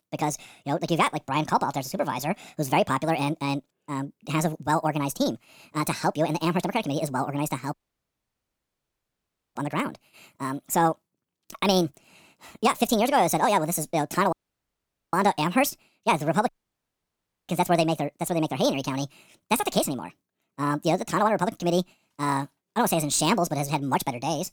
because, you know, like you've got like Brian Culpa out there as a supervisor who's very popular and, and um, has a well-organized team. Uh, to help you, and the Amherst Democratic Committee is well organized to help on the ground. Um, so, I mean, yeah, 15 years ago, I was said, "Oh yeah, well, this is you know, Tonawanda, Amherst, yeah, the Republicans. That's where they make their that's where they make their hay in Erie County. That's not the case anymore." Um, you know, the Tonawanda Republican Committee, uh, I don't want to say is in shambles, but it has had much better days.